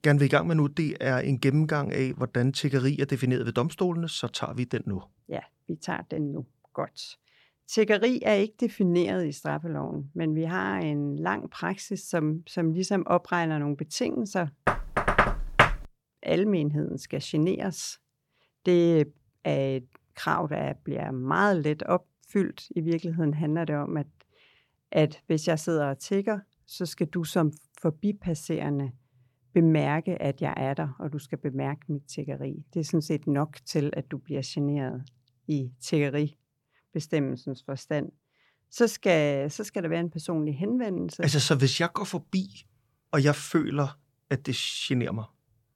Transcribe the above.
gerne vil i gang med nu, det er en gennemgang af, hvordan tækkeri er defineret ved domstolene, så tager vi den nu. Ja, vi tager den nu. Godt. Tækkeri er ikke defineret i straffeloven, men vi har en lang praksis, som, som ligesom opregner nogle betingelser. Almenheden skal generes. Det er et krav, der er, at bliver meget let op. Fyldt i virkeligheden handler det om, at at hvis jeg sidder og tigger, så skal du som forbipasserende bemærke, at jeg er der, og du skal bemærke mit tiggeri. Det er sådan set nok til, at du bliver generet i bestemmelsens forstand. Så skal, så skal der være en personlig henvendelse. Altså, så hvis jeg går forbi, og jeg føler, at det generer mig?